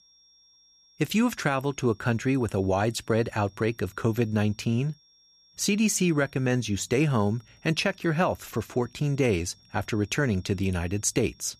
If you have traveled to a country with a widespread outbreak of COVID 19, CDC recommends you stay home and check your health for 14 days after returning to the United States.